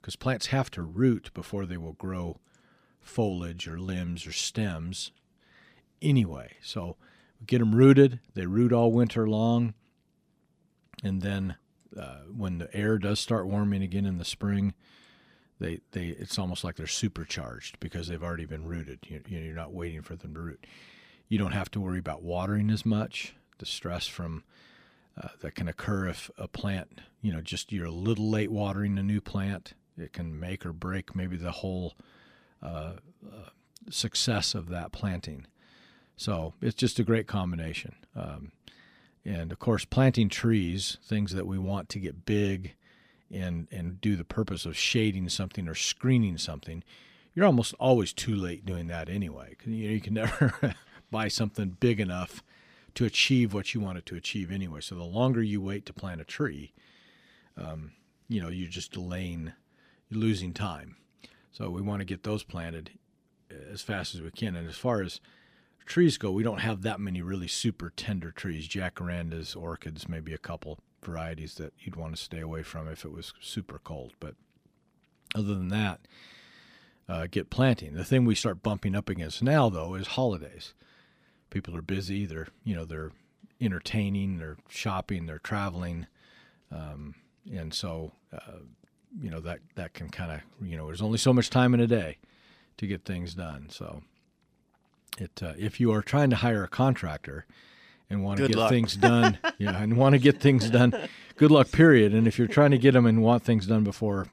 plants have to root before they will grow foliage or limbs or stems anyway so get them rooted they root all winter long and then uh, when the air does start warming again in the spring they they it's almost like they're supercharged because they've already been rooted you, you're not waiting for them to root you don't have to worry about watering as much the stress from uh, that can occur if a plant you know just you're a little late watering a new plant it can make or break maybe the whole, uh, uh, success of that planting so it's just a great combination um, and of course planting trees things that we want to get big and and do the purpose of shading something or screening something you're almost always too late doing that anyway you know, you can never buy something big enough to achieve what you want it to achieve anyway so the longer you wait to plant a tree um, you know you're just delaying you're losing time so we want to get those planted as fast as we can and as far as trees go we don't have that many really super tender trees jacarandas, orchids maybe a couple varieties that you'd want to stay away from if it was super cold but other than that uh, get planting the thing we start bumping up against now though is holidays people are busy they're you know they're entertaining they're shopping they're traveling um, and so uh, you know that that can kind of you know there's only so much time in a day to get things done so it uh, if you are trying to hire a contractor and want to get luck. things done yeah and want to get things done good luck period and if you're trying to get them and want things done before